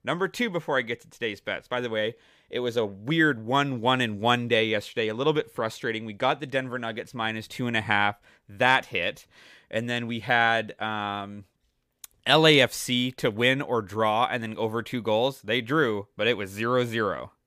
Number two, before I get to today's bets. By the way, it was a weird one-one in one, one day yesterday, a little bit frustrating. We got the Denver Nuggets minus two and a half. That hit. And then we had um, LAFC to win or draw and then over two goals. They drew, but it was 0-0. Zero, zero.